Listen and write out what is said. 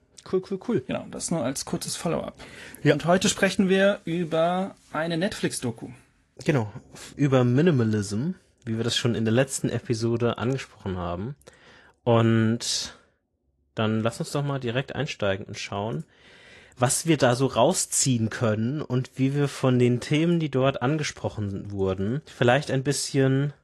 Cool, cool, cool. Genau. das nur als kurzes Follow-up. Ja. Und heute sprechen wir über eine Netflix-Doku. Genau. Über Minimalism, wie wir das schon in der letzten Episode angesprochen haben. Und dann lass uns doch mal direkt einsteigen und schauen. Was wir da so rausziehen können und wie wir von den Themen, die dort angesprochen wurden, vielleicht ein bisschen